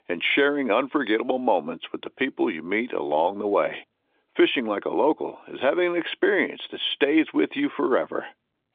and sharing unforgettable moments with the people you meet along the way. Fishing like a local is having an experience that stays with you forever.